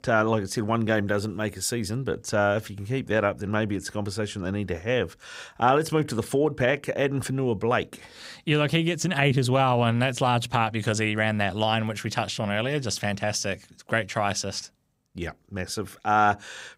Uh, like I said, one game doesn't make a season, but uh, if you can keep that up, then maybe it's a conversation they need to have. Uh, let's move to the forward pack: Adam Finua, Blake. Yeah, look, he gets an eight as well, and that's large part because he ran that line, which we touched on earlier. Just fantastic, great try assist. Yeah, massive. Uh,